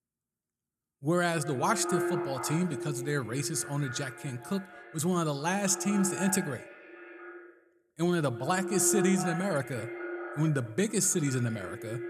whereas the washington football team because of their racist owner jack kent cook was one of the last teams to integrate in one of the blackest cities in America, and one of the biggest cities in America,